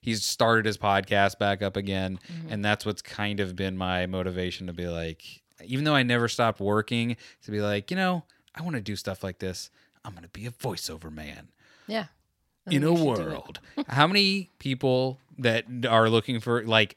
uh he's started his podcast back up again. Mm-hmm. And that's what's kind of been my motivation to be like, even though I never stopped working to be like, you know, I wanna do stuff like this. I'm gonna be a voiceover man. Yeah. In a world, how many people that are looking for like